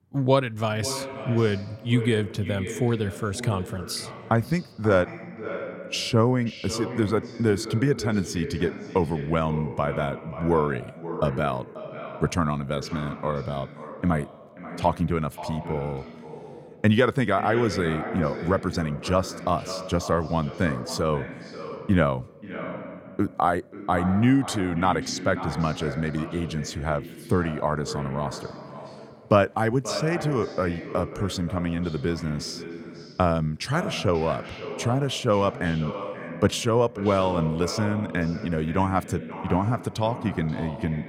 what advice would you give to them for their first conference? I think that showing see, there's a there's can be a tendency to get overwhelmed by that worry about return on investment or about am i talking to enough people and you gotta think I, I was a you know representing just us just our one thing so you know i i knew to not expect as much as maybe the agents who have 30 artists on a roster but i would say to a, a, a person coming into the business um try to show up Try to show up and, but show up well and listen. And you know, you don't have to. You don't have to talk. You can. You can.